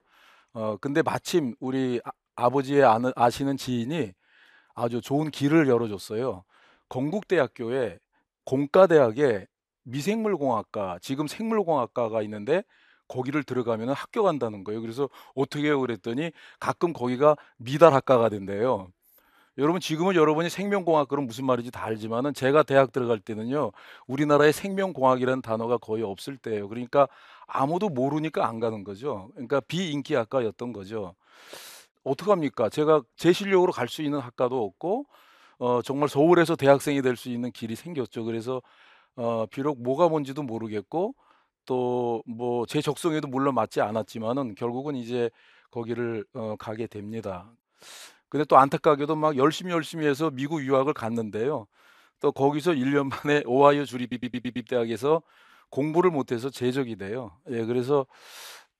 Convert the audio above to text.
근데 마침 우리 아, 아버지의 아는, 아시는 지인이 아주 좋은 길을 열어줬어요. 건국대학교에공과대학에 미생물공학과, 지금 생물공학과가 있는데 거기를 들어가면 학교 간다는 거예요. 그래서 어떻게 그랬더니 가끔 거기가 미달 학과가 된대요. 여러분, 지금은 여러분이 생명공학과는 무슨 말인지 다 알지만은, 제가 대학 들어갈 때는요. 우리나라에 생명공학이라는 단어가 거의 없을 때예요. 그러니까, 아무도 모르니까 안 가는 거죠. 그러니까, 비인기 학과였던 거죠. 어떻게 합니까? 제가 제 실력으로 갈수 있는 학과도 없고, 어, 정말 서울에서 대학생이 될수 있는 길이 생겼죠. 그래서, 어, 비록 뭐가 뭔지도 모르겠고, 또뭐제 적성에도 물론 맞지 않았지만은, 결국은 이제 거기를 어, 가게 됩니다. 근데 또 안타깝게도 막 열심히 열심히 해서 미국 유학을 갔는데요. 또 거기서 1년 만에 오하이오 주립대학에서 공부를 못해서 재적이 돼요. 예 그래서